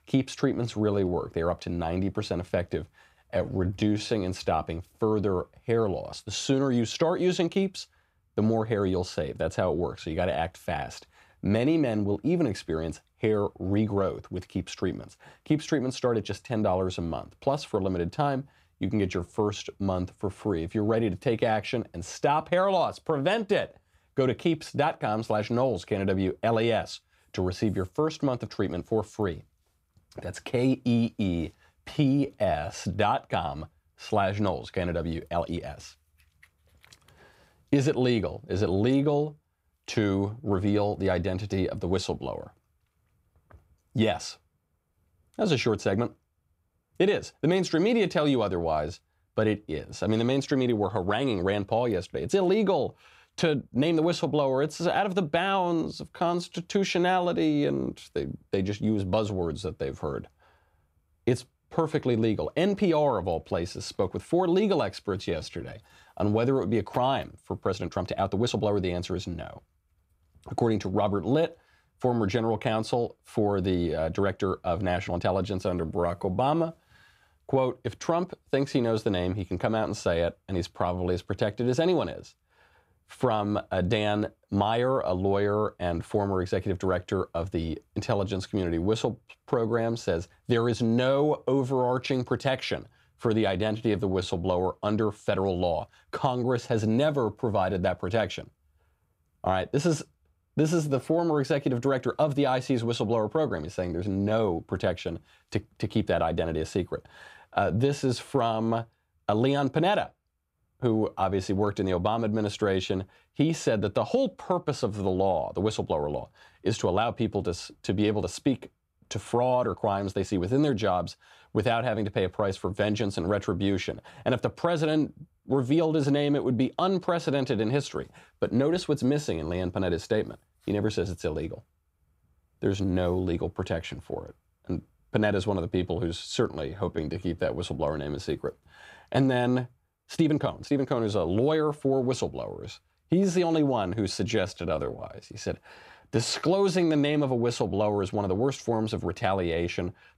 Keeps treatments really work. They are up to 90% effective at reducing and stopping further hair loss. The sooner you start using Keeps, the more hair you'll save. That's how it works, so you got to act fast. Many men will even experience hair regrowth with Keeps treatments. Keeps treatments start at just ten dollars a month. Plus, for a limited time, you can get your first month for free. If you're ready to take action and stop hair loss, prevent it, go to Keeps.com/NolesKanawles to receive your first month of treatment for free. That's K-E-E-P-S.com/NolesKanawles. Is it legal? Is it legal? to reveal the identity of the whistleblower yes as a short segment it is the mainstream media tell you otherwise but it is i mean the mainstream media were haranguing rand paul yesterday it's illegal to name the whistleblower it's out of the bounds of constitutionality and they, they just use buzzwords that they've heard it's Perfectly legal. NPR, of all places, spoke with four legal experts yesterday on whether it would be a crime for President Trump to out the whistleblower. The answer is no. According to Robert Litt, former general counsel for the uh, director of national intelligence under Barack Obama, quote, if Trump thinks he knows the name, he can come out and say it, and he's probably as protected as anyone is. From uh, Dan Meyer, a lawyer and former executive director of the Intelligence Community Whistle P- Program, says, There is no overarching protection for the identity of the whistleblower under federal law. Congress has never provided that protection. All right, this is this is the former executive director of the IC's whistleblower program. He's saying there's no protection to, to keep that identity a secret. Uh, this is from uh, Leon Panetta who obviously worked in the Obama administration, he said that the whole purpose of the law, the whistleblower law, is to allow people to to be able to speak to fraud or crimes they see within their jobs without having to pay a price for vengeance and retribution. And if the president revealed his name, it would be unprecedented in history. But notice what's missing in Leanne Panetta's statement. He never says it's illegal. There's no legal protection for it. And Panetta is one of the people who's certainly hoping to keep that whistleblower name a secret. And then Stephen Cohn. Stephen Cohn is a lawyer for whistleblowers. He's the only one who suggested otherwise. He said, Disclosing the name of a whistleblower is one of the worst forms of retaliation.